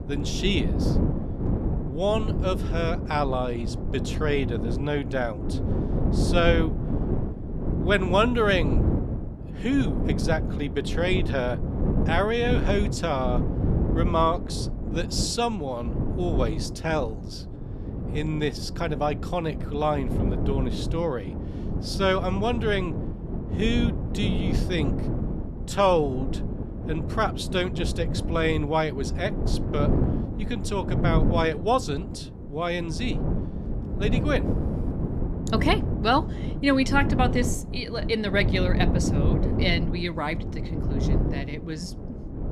than she is. One of her allies betrayed her, there's no doubt. So, when wondering, who exactly betrayed her? Ario Hotar remarks that someone always tells in this kind of iconic line from the Dornish story. So I'm wondering, who do you think told, and perhaps don't just explain why it was X, but you can talk about why it wasn't Y and Z? Lady Gwynne. Okay, well, you know, we talked about this in the regular episode, and we arrived at the conclusion that it was